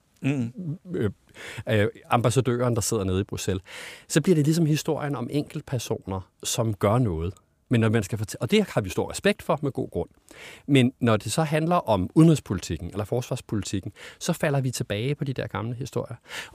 mm. øh, øh, ambassadøren, der sidder nede i Bruxelles, så bliver det ligesom historien om personer, som gør noget. Men når man skal fortæ- Og det har vi stor respekt for, med god grund. Men når det så handler om udenrigspolitikken, eller forsvarspolitikken, så falder vi tilbage på de der gamle historier.